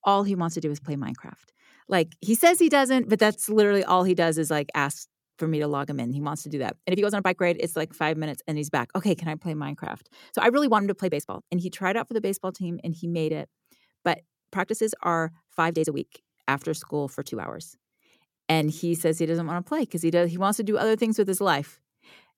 All he wants to do is play Minecraft. Like he says he doesn't, but that's literally all he does is like ask for me to log him in. He wants to do that. And if he goes on a bike ride, it's like 5 minutes and he's back. Okay, can I play Minecraft? So I really want him to play baseball and he tried out for the baseball team and he made it. But practices are 5 days a week after school for 2 hours. And he says he doesn't want to play cuz he does he wants to do other things with his life.